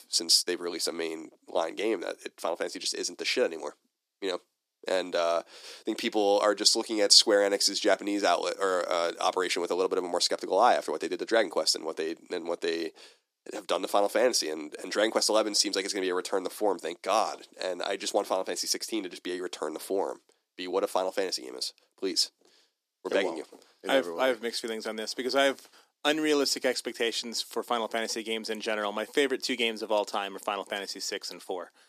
since they've released a main line game that it, final fantasy just isn't the shit anymore you know and uh, I think people are just looking at Square Enix's Japanese outlet or uh, operation with a little bit of a more skeptical eye after what they did to Dragon Quest and what they and what they have done to Final Fantasy and, and Dragon Quest Eleven seems like it's going to be a return to form. Thank God. And I just want Final Fantasy Sixteen to just be a return to form. Be what a Final Fantasy game is. Please, we're it begging won't. you. I have, I have mixed feelings on this because I have unrealistic expectations for Final Fantasy games in general. My favorite two games of all time are Final Fantasy Six and Four.